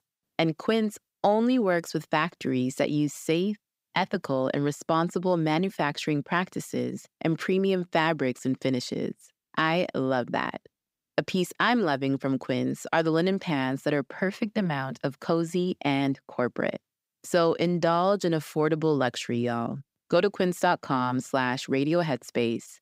And Quince only works with factories that use safe, Ethical and responsible manufacturing practices and premium fabrics and finishes. I love that. A piece I'm loving from Quince are the linen pants that are perfect amount of cozy and corporate. So indulge in affordable luxury, y'all. Go to quince.com/slash/radioheadspace